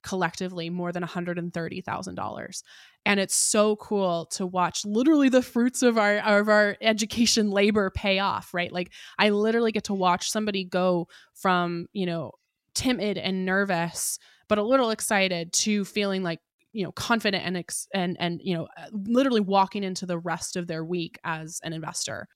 collectively more than $130,000. And it's so cool to watch literally the fruits of our, of our education labor pay off, right? Like, I literally get to watch somebody go from, you know, timid and nervous, but a little excited to feeling like, you know, confident and and and you know, literally walking into the rest of their week as an investor.